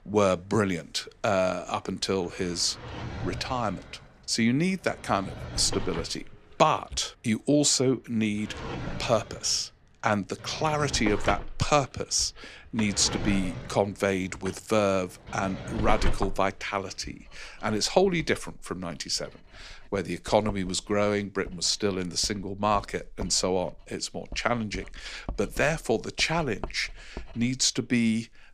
were brilliant uh, up until his retirement, so you need that kind of stability, but you also need purpose. And the clarity of that purpose needs to be conveyed with verve and radical vitality. And it's wholly different from 97, where the economy was growing, Britain was still in the single market, and so on. It's more challenging. But therefore, the challenge needs to be